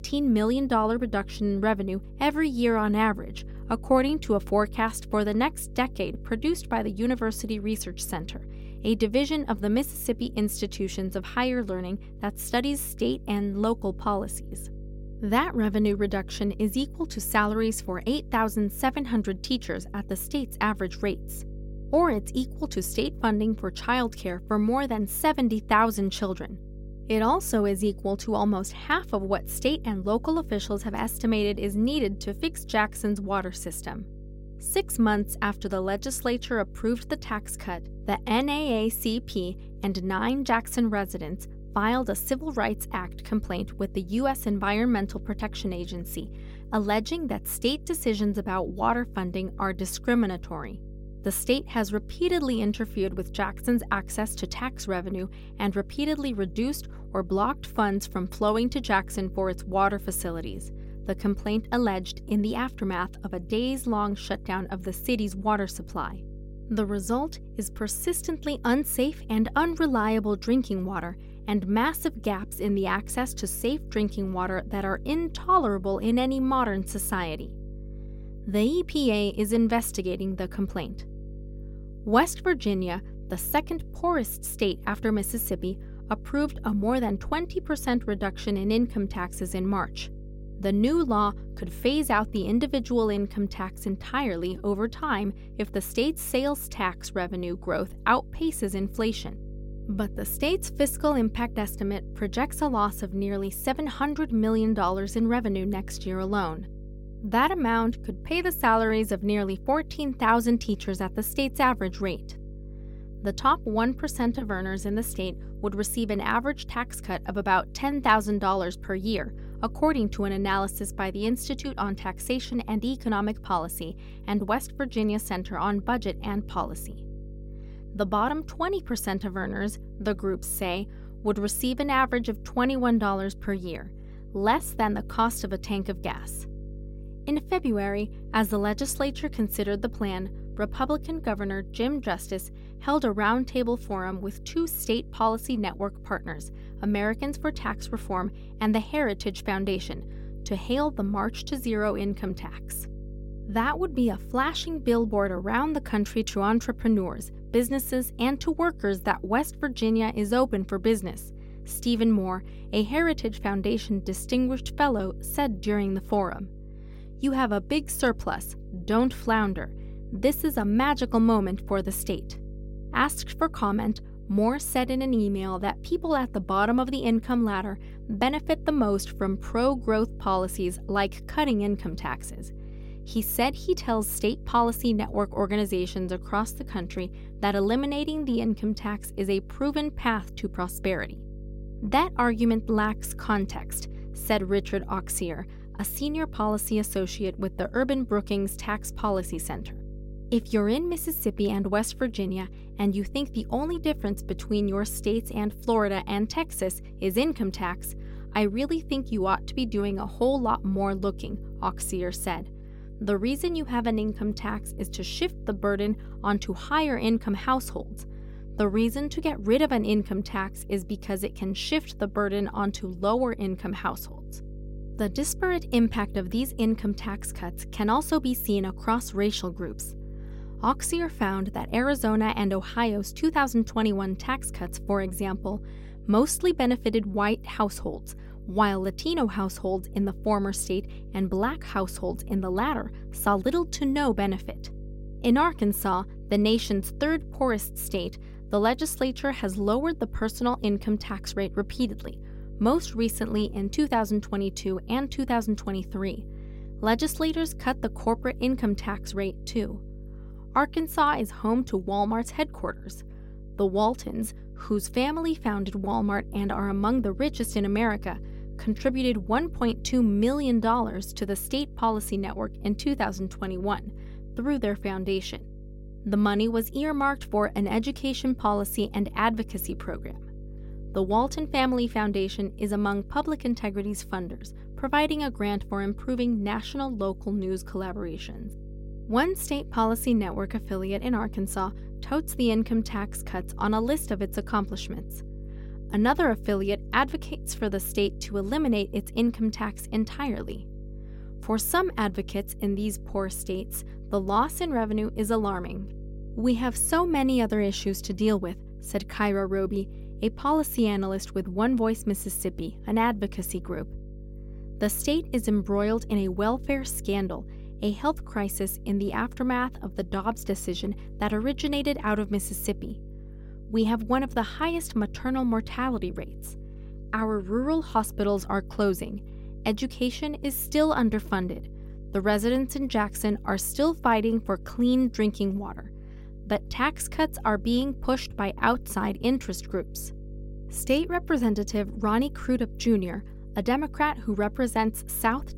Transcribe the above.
million reduction in revenue every year on average, according to a forecast for the next decade produced by the University Research Center, a division of the Mississippi Institutions of Higher Learning that studies state and local policies. That revenue reduction is equal to salaries for 8,700 teachers at the state's average rates, or it's equal to state funding for childcare for more than 70,000 children. It also is equal to almost half of what state and local officials have estimated is needed to fix Jackson's water system. Six months after the legislature approved the tax cut, the NAACP and nine Jackson residents filed a Civil Rights Act complaint with the U.S. Environmental Protection Agency, alleging that state decisions about water funding are discriminatory. The state has repeatedly interfered with Jackson's access to tax revenue and repeatedly reduced or blocked funds from flowing to Jackson for its water facilities. The complaint alleged in the aftermath of a days long shutdown of the city's water supply. The result is persistently unsafe and unreliable drinking water and massive gaps in the access to safe drinking water that are intolerable in any modern society. The EPA is investigating the complaint. West Virginia, the second poorest state after Mississippi, approved a more than 20% reduction in income taxes in March. The new law could phase out the individual income tax entirely over time if the state's sales tax revenue growth outpaces inflation. But the state's fiscal impact estimate projects a loss of nearly $700 million in revenue next year alone. That amount could pay the salaries of nearly 14,000 teachers at the state's average rate. The top 1% of earners in the state would receive an average tax cut of about $10,000 per year, according to an analysis by the Institute on Taxation and Economic Policy and West Virginia Center on Budget and Policy. The bottom 20% of earners, the groups say, would receive an average of $21 per year, less than the cost of a tank of gas. In February, as the legislature considered the plan, Republican Governor Jim Justice held a roundtable forum with two state policy network partners, Americans for Tax Reform and the Heritage Foundation, to hail the March to Zero Income Tax. That would be a flashing billboard around the country to entrepreneurs, businesses, and to workers that West Virginia is open for business, Stephen Moore, a Heritage Foundation distinguished fellow, said during the forum. You have a big surplus. Don't flounder. This is a magical moment for the state. Asked for comment, Moore said in an email that people at the bottom of the income ladder benefit the most from pro growth policies like cutting income taxes. He said he tells state policy network organizations across the country that eliminating the income tax is a proven path to prosperity. That argument lacks context, said Richard Oxier. A senior policy associate with the Urban Brookings Tax Policy Center. If you're in Mississippi and West Virginia and you think the only difference between your states and Florida and Texas is income tax, I really think you ought to be doing a whole lot more looking, Oxier said. The reason you have an income tax is to shift the burden onto higher income households. The reason to get rid of an income tax is because it can shift the burden onto lower income households. The disparate impact of these income tax cuts can also be seen across racial groups. Oxier found that Arizona and Ohio's 2021 tax cuts, for example, mostly benefited white households, while Latino households in the former state and black households in the latter saw little to no benefit. In Arkansas, the nation's third poorest state, the legislature has lowered the personal income tax rate repeatedly. Most recently in 2022 and 2023, legislators cut the corporate income tax rate, too. Arkansas is home to Walmart's headquarters. The Waltons, whose family founded Walmart and are among the richest in America, contributed $1.2 million to the state policy network in 2021 through their foundation. The money was earmarked for an education policy and advocacy program. The Walton Family Foundation is among Public Integrity's funders, providing a grant for improving national local news collaborations. One state policy network affiliate in Arkansas totes the income tax cuts on a list of its accomplishments. Another affiliate advocates for the state to eliminate its income tax entirely. For some advocates in these poor states, the loss in revenue is alarming. We have so many other issues to deal with, said Kyra Roby. A policy analyst with One Voice Mississippi, an advocacy group. The state is embroiled in a welfare scandal, a health crisis in the aftermath of the Dobbs decision that originated out of Mississippi. We have one of the highest maternal mortality rates. Our rural hospitals are closing. Education is still underfunded. The residents in Jackson are still fighting for clean drinking water but tax cuts are being pushed by outside interest groups. State Representative Ronnie Crudup Jr., a Democrat who represents South